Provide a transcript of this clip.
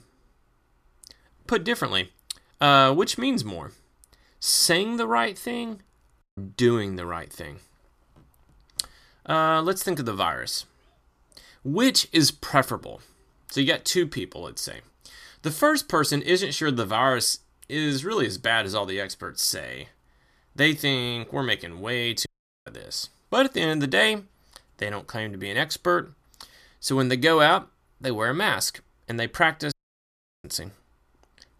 Put differently, uh, which means more: saying the right thing doing the right thing? Uh, let's think of the virus. Which is preferable? So you got two people. Let's say, the first person isn't sure the virus. Is really as bad as all the experts say. They think we're making way too of this. But at the end of the day, they don't claim to be an expert. So when they go out, they wear a mask and they practice distancing.